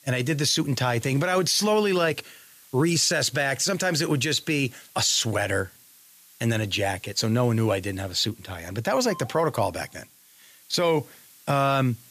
And I did the suit and tie thing, but I would slowly like recess back. Sometimes it would just be a sweater and then a jacket. So no one knew I didn't have a suit and tie on, but that was like the protocol back then. So um,